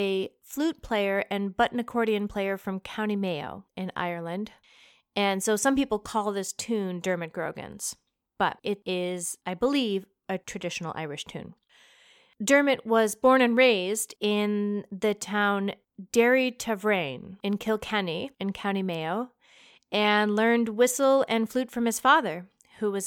a flute player and button accordion player from County Mayo in Ireland. And so some people call this tune Dermot Grogan's, but it is, I believe, a traditional Irish tune. Dermot was born and raised in the town Derry Tavrain in Kilkenny in County Mayo and learned whistle and flute from his father. Who was